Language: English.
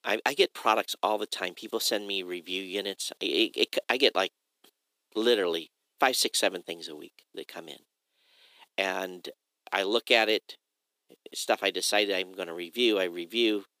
I I get products all the time. People send me review units. I, it, it, I get like literally five, six, seven things a week that come in, and I look at it. Stuff I decided I'm going to review, I review.